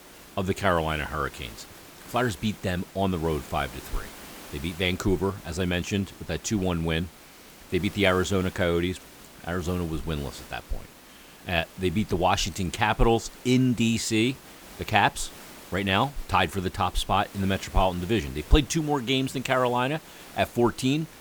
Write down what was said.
of the Carolina Hurricanes. Flyers beat them on the road five to three. They beat Vancouver, as I mentioned, with that two one win. They beat the Arizona Coyotes. Arizona was winless at that point. Uh, they beat the Washington Capitals in D.C. The Caps right now tied for the top spot in the Metropolitan Division. They've played two more games than Carolina at fourteen,